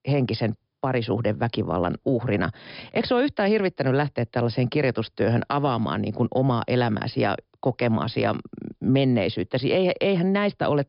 henkisen parisuhdeväkivallan uhrina. Eikö ole yhtään hirvittänyt lähteä tällaiseen kirjoitustyöhön avaamaan niin kuin omaa elämääsi ja kokemaasi ja menneisyyttäsi? Eihän näistä ole